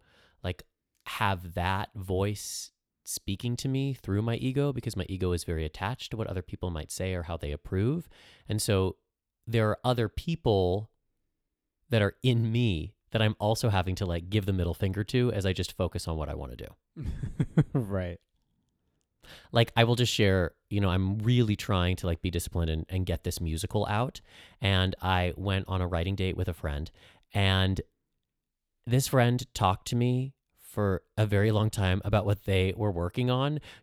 like have that voice Speaking to me through my ego because my ego is very attached to what other people might say or how they approve. And so there are other people that are in me that I'm also having to like give the middle finger to as I just focus on what I want to do. right. Like I will just share, you know, I'm really trying to like be disciplined and, and get this musical out. And I went on a writing date with a friend, and this friend talked to me for a very long time about what they were working on